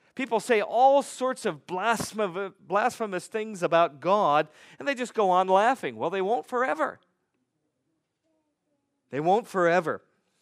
People say all sorts of blasphemous things about God and they just go on laughing. Well, they won't forever. They won't forever.